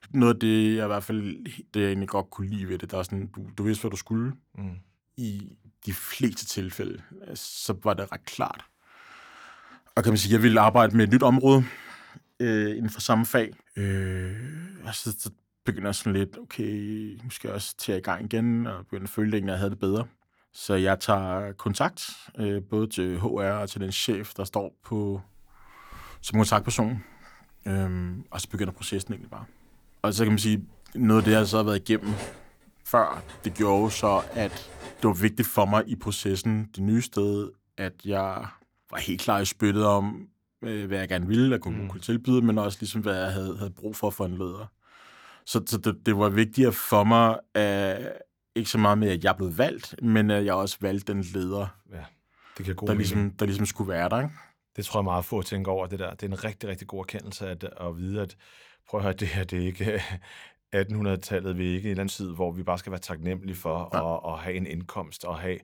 noget af det, jeg i hvert fald det, jeg egentlig godt kunne lide ved det, der er sådan, du, du vidste, hvad du skulle. Mm. I de fleste tilfælde, altså, så var det ret klart. Og kan man sige, at jeg ville arbejde med et nyt område øh, inden for samme fag. Øh, og så, så begynder jeg sådan lidt, okay, måske også tage i gang igen, og begynder at føle, at jeg havde det bedre. Så jeg tager kontakt, øh, både til HR og til den chef, der står på som kontaktperson. Øh, og så begynder processen egentlig bare. Og så kan man sige, at noget af det, jeg så har været igennem før, det gjorde så, at det var vigtigt for mig i processen, det nye sted, at jeg var helt klar i spyttet om, hvad jeg gerne ville, at kunne, kunne mm. tilbyde, men også ligesom, hvad jeg havde, havde brug for for en leder. Så, så det, det, var vigtigt for mig, at ikke så meget med, at jeg blev valgt, men at jeg også valgte den leder, ja, det kan der, minde. ligesom, der ligesom skulle være der. Det tror jeg meget at få tænker over, det der. Det er en rigtig, rigtig god erkendelse at, at vide, at Prøv at høre, det her, det er ikke 1800-tallet. Vi er ikke i en eller anden tid, hvor vi bare skal være taknemmelige for ja. at, at have en indkomst og have